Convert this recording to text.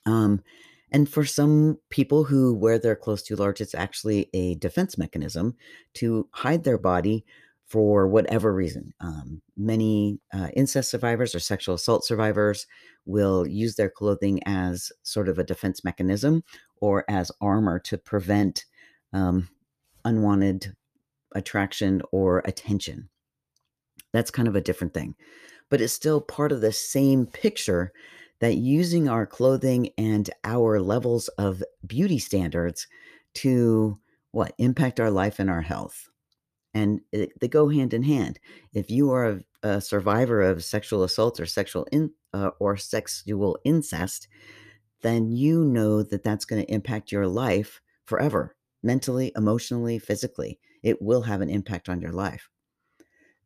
Um, and for some people who wear their clothes too large, it's actually a defense mechanism to hide their body for whatever reason um, many uh, incest survivors or sexual assault survivors will use their clothing as sort of a defense mechanism or as armor to prevent um, unwanted attraction or attention that's kind of a different thing but it's still part of the same picture that using our clothing and our levels of beauty standards to what impact our life and our health and it, they go hand in hand if you are a, a survivor of sexual assault or sexual in, uh, or sexual incest then you know that that's going to impact your life forever mentally emotionally physically it will have an impact on your life